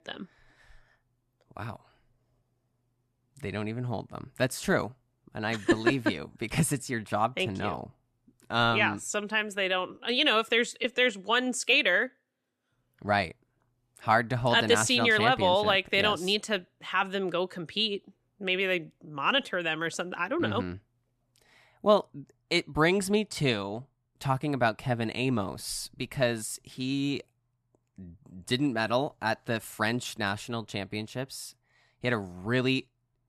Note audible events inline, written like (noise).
them. Wow. They don't even hold them. That's true. And I believe (laughs) you because it's your job Thank to you. know. Um, yeah. sometimes they don't, you know, if there's if there's one skater Right. Hard to hold at the, the national senior level. Like they yes. don't need to have them go compete. Maybe they monitor them or something. I don't know. Mm-hmm. Well, it brings me to talking about Kevin Amos because he didn't medal at the French national championships. He had a really,